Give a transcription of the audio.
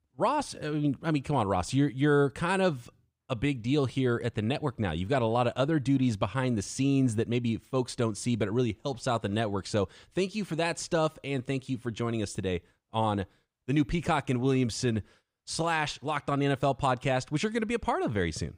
ross I mean, I mean come on ross you're, you're kind of a big deal here at the network now you've got a lot of other duties behind the scenes that maybe folks don't see but it really helps out the network so thank you for that stuff and thank you for joining us today on the new peacock and williamson slash locked on the nfl podcast which you're going to be a part of very soon